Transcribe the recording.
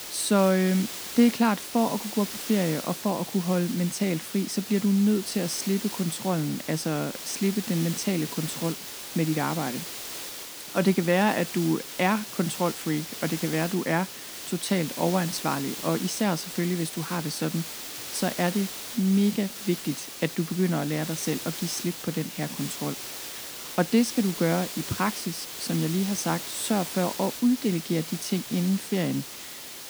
Så øh, det er klart, for at kunne gå på ferie og for at kunne holde mentalt fri, så bliver du nødt til at slippe kontrollen, altså slippe den mentale kontrol med dit arbejde. Og det kan være, at du er kontrolfreak, og det kan være, at du er totalt overansvarlig. Og især selvfølgelig, hvis du har det sådan, så er det mega vigtigt, at du begynder at lære dig selv at give slip på den her kontrol. Og det skal du gøre i praksis, som jeg lige har sagt, sørg for at uddelegere de ting inden ferien,